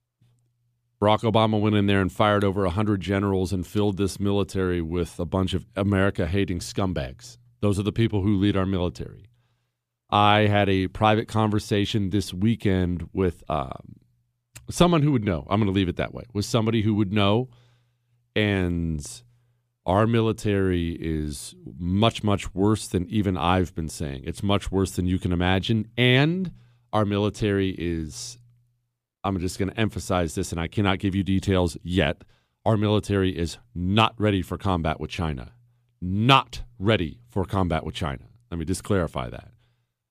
Barack Obama went in there and fired over 100 generals and filled this military with a bunch of America hating scumbags. Those are the people who lead our military. I had a private conversation this weekend with um, someone who would know. I'm going to leave it that way. With somebody who would know. And our military is much, much worse than even I've been saying. It's much worse than you can imagine. And our military is. I'm just going to emphasize this and I cannot give you details yet. Our military is not ready for combat with China. Not ready for combat with China. Let me just clarify that.